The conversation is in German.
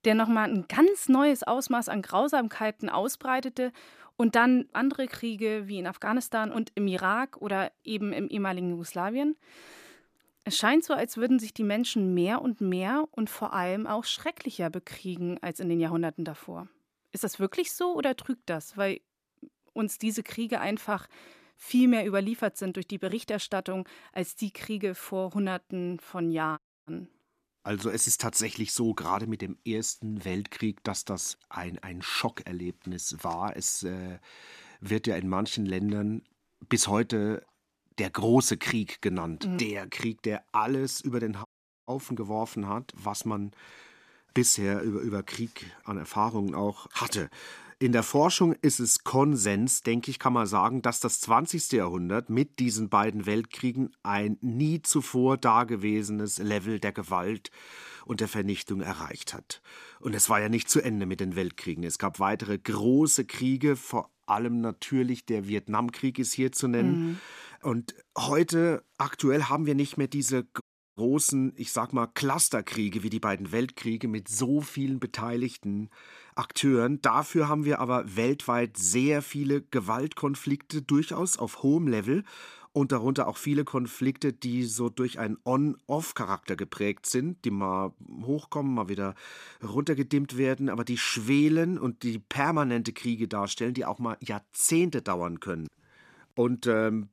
der noch mal ein ganz neues Ausmaß an Grausamkeiten ausbreitete. Und dann andere Kriege wie in Afghanistan und im Irak oder eben im ehemaligen Jugoslawien. Es scheint so, als würden sich die Menschen mehr und mehr und vor allem auch schrecklicher bekriegen als in den Jahrhunderten davor. Ist das wirklich so oder trügt das, weil uns diese Kriege einfach viel mehr überliefert sind durch die Berichterstattung als die Kriege vor hunderten von Jahren? Also es ist tatsächlich so, gerade mit dem Ersten Weltkrieg, dass das ein, ein Schockerlebnis war. Es äh, wird ja in manchen Ländern bis heute. Der große Krieg genannt. Mhm. Der Krieg, der alles über den Haufen geworfen hat, was man bisher über, über Krieg an Erfahrungen auch hatte. In der Forschung ist es Konsens, denke ich, kann man sagen, dass das 20. Jahrhundert mit diesen beiden Weltkriegen ein nie zuvor dagewesenes Level der Gewalt und der Vernichtung erreicht hat. Und es war ja nicht zu Ende mit den Weltkriegen. Es gab weitere große Kriege, vor allem natürlich der Vietnamkrieg ist hier zu nennen. Mhm. Und heute, aktuell, haben wir nicht mehr diese großen, ich sag mal, Clusterkriege wie die beiden Weltkriege mit so vielen beteiligten Akteuren. Dafür haben wir aber weltweit sehr viele Gewaltkonflikte, durchaus auf hohem Level. Und darunter auch viele Konflikte, die so durch einen On-Off-Charakter geprägt sind, die mal hochkommen, mal wieder runtergedimmt werden, aber die schwelen und die permanente Kriege darstellen, die auch mal Jahrzehnte dauern können. Und. Ähm,